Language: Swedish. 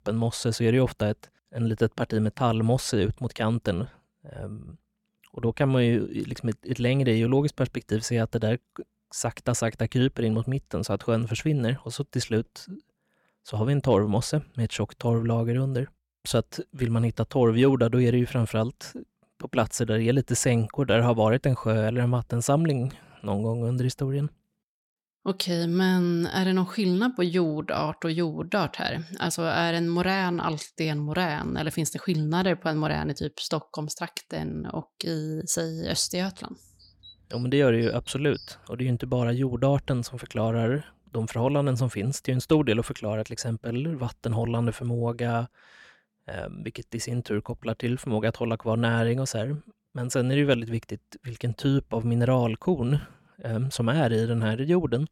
mosse så är det ju ofta ett en litet parti metallmosse ut mot kanten. Och då kan man ju liksom i ett längre geologiskt perspektiv se att det där sakta sakta kryper in mot mitten så att sjön försvinner. Och så till slut så har vi en torvmosse med ett tjockt torvlager under. Så att vill man hitta torvjordar då är det ju framförallt på platser där det är lite sänkor, där det har varit en sjö eller en vattensamling någon gång under historien. Okej, men är det någon skillnad på jordart och jordart här? Alltså, är en morän alltid en morän eller finns det skillnader på en morän i typ Stockholmstrakten och i, säg Östergötland? Ja, men det gör det ju absolut. Och det är ju inte bara jordarten som förklarar de förhållanden som finns. Det är en stor del att förklara, till exempel vattenhållande förmåga, vilket i sin tur kopplar till förmåga att hålla kvar näring och så här. Men sen är det ju väldigt viktigt vilken typ av mineralkorn som är i den här jorden.